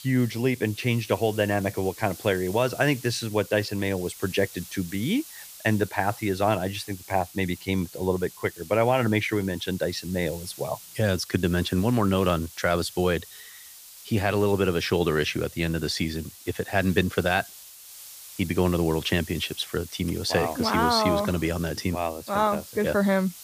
leap and changed the whole dynamic of what kind of player he was. I think this is what Dyson Mayo was projected to be and the path he is on. I just think the path maybe came a little bit quicker. But I wanted to make sure we mentioned Dyson Mayo as well. Yeah, it's good to mention. One more note on Travis Boyd. He had a little bit of a shoulder issue at the end of the season. If it hadn't been for that. He'd be going to the World Championships for Team USA because wow. wow. he was he was going to be on that team. Wow, that's wow. fantastic. Good yeah. for him.